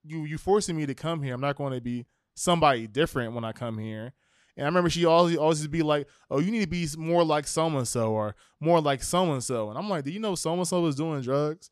you you forcing me to come here. I'm not going to be somebody different when I come here. And I remember she always always used to be like, Oh, you need to be more like so and so or more like so and so. And I'm like, Do you know so and so was doing drugs?